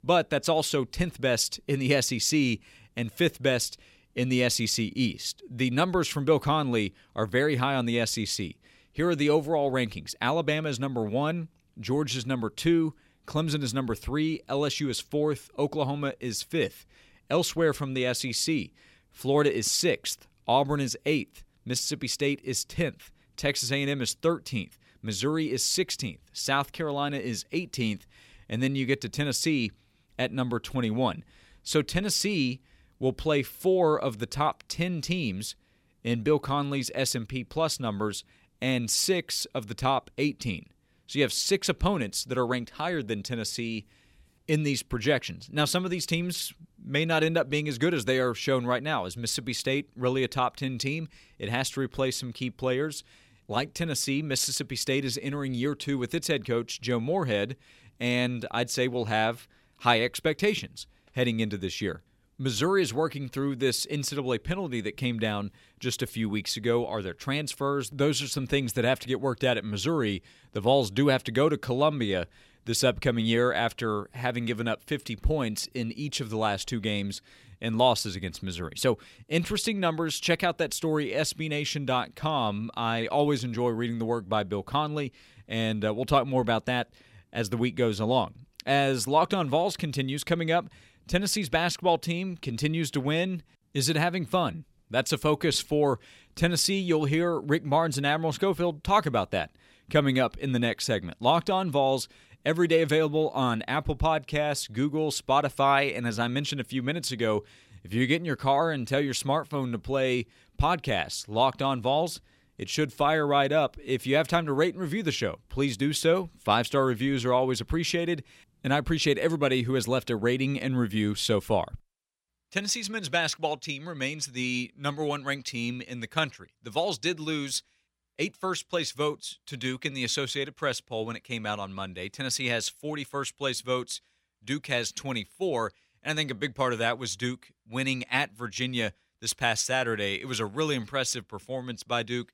But that's also tenth best in the SEC and fifth best in the SEC East. The numbers from Bill Conley are very high on the SEC. Here are the overall rankings: Alabama is number one, Georgia is number two, Clemson is number three, LSU is fourth, Oklahoma is fifth. Elsewhere from the SEC, Florida is sixth, Auburn is eighth, Mississippi State is tenth, Texas A&M is thirteenth, Missouri is sixteenth, South Carolina is eighteenth, and then you get to Tennessee. At number 21. So Tennessee will play four of the top ten teams in Bill Conley's S P plus numbers and six of the top eighteen. So you have six opponents that are ranked higher than Tennessee in these projections. Now some of these teams may not end up being as good as they are shown right now. Is Mississippi State really a top ten team? It has to replace some key players. Like Tennessee, Mississippi State is entering year two with its head coach, Joe Moorhead, and I'd say we'll have High expectations heading into this year. Missouri is working through this NCAA penalty that came down just a few weeks ago. Are there transfers? Those are some things that have to get worked out at, at Missouri. The Vols do have to go to Columbia this upcoming year after having given up 50 points in each of the last two games and losses against Missouri. So, interesting numbers. Check out that story, SBNation.com. I always enjoy reading the work by Bill Conley, and we'll talk more about that as the week goes along. As Locked On Vols continues coming up, Tennessee's basketball team continues to win. Is it having fun? That's a focus for Tennessee. You'll hear Rick Barnes and Admiral Schofield talk about that coming up in the next segment. Locked On Vols, every day available on Apple Podcasts, Google, Spotify. And as I mentioned a few minutes ago, if you get in your car and tell your smartphone to play podcasts, Locked On Vols, it should fire right up. If you have time to rate and review the show, please do so. Five star reviews are always appreciated. And I appreciate everybody who has left a rating and review so far. Tennessee's men's basketball team remains the number one ranked team in the country. The Vols did lose eight first place votes to Duke in the Associated Press poll when it came out on Monday. Tennessee has 41st place votes, Duke has 24. And I think a big part of that was Duke winning at Virginia this past Saturday. It was a really impressive performance by Duke.